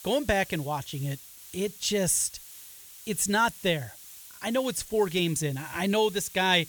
going back and watching it it just it's not there i know it's four games in i know this guy